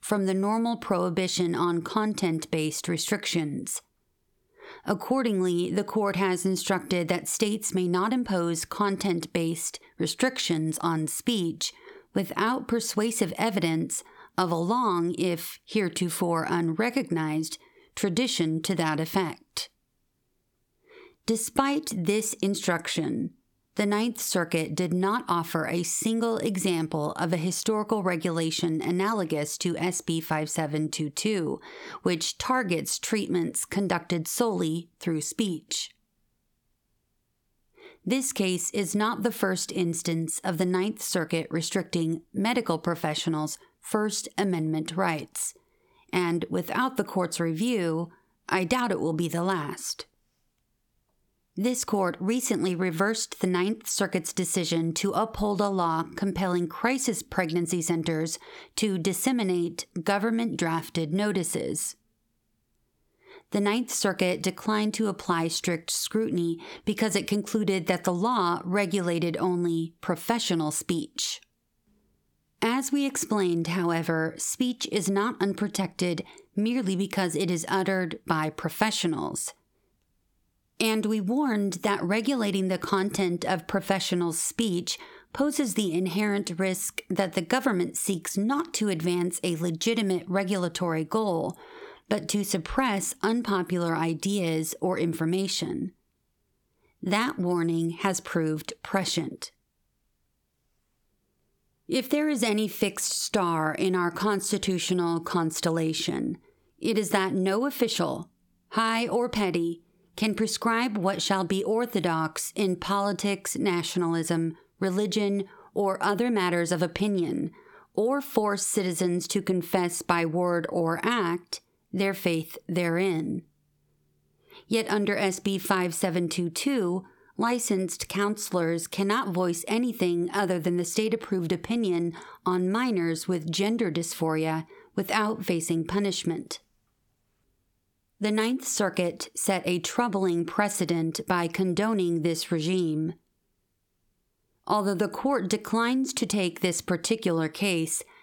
from the normal prohibition on content based restrictions. Accordingly, the Court has instructed that states may not impose content based restrictions on speech without persuasive evidence of a long, if heretofore unrecognized, tradition to that effect. Despite this instruction, the Ninth Circuit did not offer a single example of a historical regulation analogous to SB 5722, which targets treatments conducted solely through speech. This case is not the first instance of the Ninth Circuit restricting medical professionals' First Amendment rights, and without the court's review, I doubt it will be the last. This court recently reversed the Ninth Circuit's decision to uphold a law compelling crisis pregnancy centers to disseminate government drafted notices. The Ninth Circuit declined to apply strict scrutiny because it concluded that the law regulated only professional speech. As we explained, however, speech is not unprotected merely because it is uttered by professionals. And we warned that regulating the content of professional speech poses the inherent risk that the government seeks not to advance a legitimate regulatory goal, but to suppress unpopular ideas or information. That warning has proved prescient. If there is any fixed star in our constitutional constellation, it is that no official, high or petty, can prescribe what shall be orthodox in politics, nationalism, religion, or other matters of opinion, or force citizens to confess by word or act their faith therein. Yet, under SB 5722, licensed counselors cannot voice anything other than the state approved opinion on minors with gender dysphoria without facing punishment. The Ninth Circuit set a troubling precedent by condoning this regime. Although the Court declines to take this particular case,